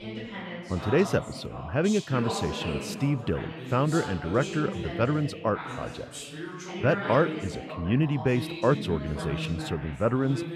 On today's episode, I'm having a conversation with Steve Dilly, founder and director of the Veterans Art Project. VetArt is a community based arts organization serving veterans,